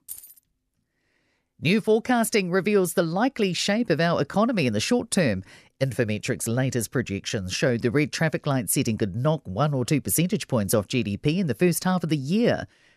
New forecasting reveals the likely shape of our economy in the short term. Infometrics' latest projections showed the red traffic light setting could knock one or two percentage points off GDP in the first half of the year.